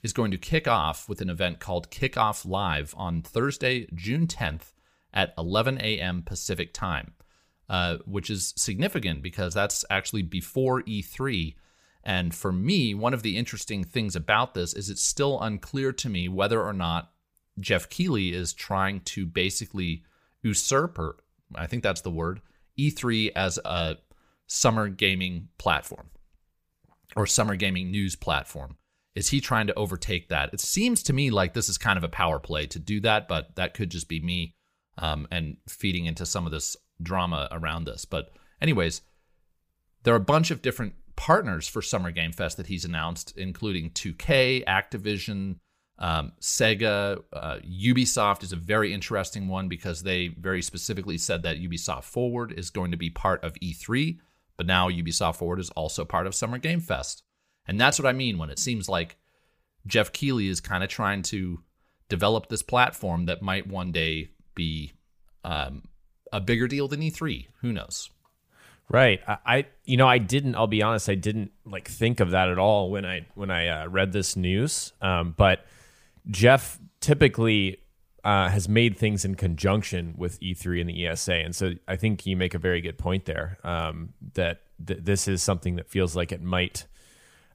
Is going to kick off with an event called Kickoff Live on Thursday, June 10th at 11 a.m. Pacific time, uh, which is significant because that's actually before E3. And for me, one of the interesting things about this is it's still unclear to me whether or not Jeff Keighley is trying to basically usurp, or I think that's the word, E3 as a summer gaming platform or summer gaming news platform. Is he trying to overtake that? It seems to me like this is kind of a power play to do that, but that could just be me um, and feeding into some of this drama around this. But, anyways, there are a bunch of different partners for Summer Game Fest that he's announced, including 2K, Activision, um, Sega. Uh, Ubisoft is a very interesting one because they very specifically said that Ubisoft Forward is going to be part of E3, but now Ubisoft Forward is also part of Summer Game Fest and that's what i mean when it seems like jeff keeley is kind of trying to develop this platform that might one day be um, a bigger deal than e3 who knows right i you know i didn't i'll be honest i didn't like think of that at all when i when i uh, read this news um, but jeff typically uh, has made things in conjunction with e3 and the esa and so i think you make a very good point there um, that th- this is something that feels like it might